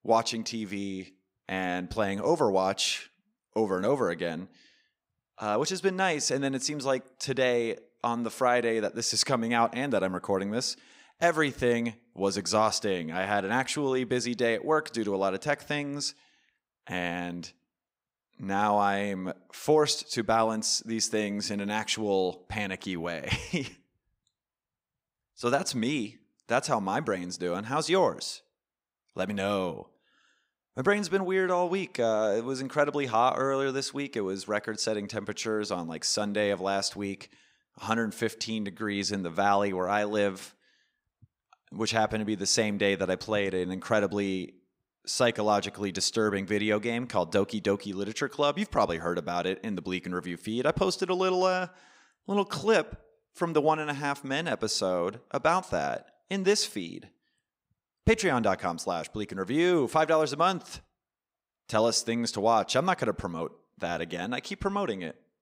watching TV, and playing Overwatch over and over again, uh, which has been nice. And then it seems like today, on the Friday that this is coming out and that I'm recording this, everything was exhausting. I had an actually busy day at work due to a lot of tech things, and now I'm forced to balance these things in an actual panicky way. so that's me. That's how my brain's doing. How's yours? Let me know. My brain's been weird all week. Uh, it was incredibly hot earlier this week, it was record setting temperatures on like Sunday of last week. Hundred and fifteen degrees in the valley where I live, which happened to be the same day that I played an incredibly psychologically disturbing video game called Doki Doki Literature Club. You've probably heard about it in the Bleak and Review feed. I posted a little uh little clip from the one and a half men episode about that in this feed. Patreon.com slash bleak and review, five dollars a month. Tell us things to watch. I'm not gonna promote that again. I keep promoting it.